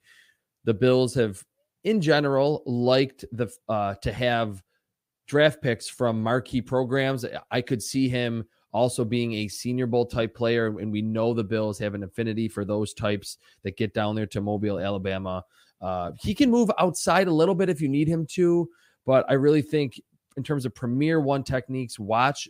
the bills have in general liked the uh to have draft picks from marquee programs i could see him also, being a senior bowl type player, and we know the bills have an affinity for those types that get down there to Mobile, Alabama. Uh, he can move outside a little bit if you need him to, but I really think, in terms of premier one techniques, watch